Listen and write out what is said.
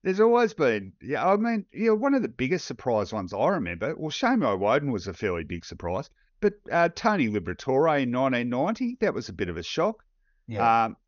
there's always been, yeah. I mean, yeah, One of the biggest surprise ones I remember. Well, Shamo O'Woden was a fairly big surprise, but uh, Tony Liberatore in 1990 that was a bit of a shock. Yeah. Um,